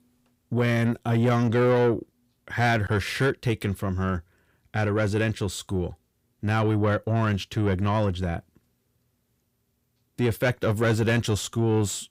when a young girl had her shirt taken from her at a residential school. Now we wear orange to acknowledge that. The effect of residential schools